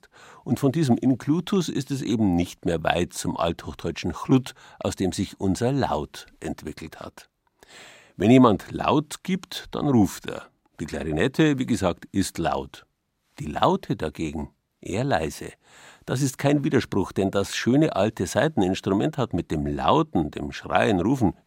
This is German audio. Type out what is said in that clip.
und von diesem Inklutus ist es eben nicht mehr weit zum althochdeutschen Chlut, aus dem sich unser Laut entwickelt hat. Wenn jemand laut gibt, dann ruft er. Die Klarinette, wie gesagt, ist laut. Die Laute dagegen? Eher leise. Das ist kein Widerspruch, denn das schöne alte Saiteninstrument hat mit dem Lauten, dem Schreien, Rufen